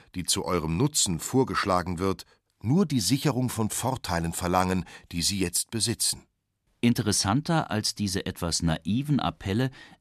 die zu eurem Nutzen vorgeschlagen wird, nur die Sicherung von Vorteilen verlangen, die sie jetzt besitzen. Interessanter als diese etwas naiven Appelle